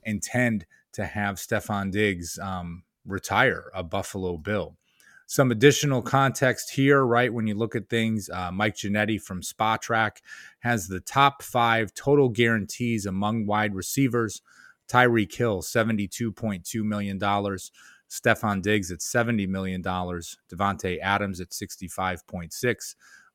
intend to have Stefan Diggs um, retire a Buffalo Bill. Some additional context here, right? When you look at things, uh, Mike Giannetti from Spa Track has the top five total guarantees among wide receivers. Tyreek Hill, $72.2 million. Stefan Diggs at $70 million. Devontae Adams at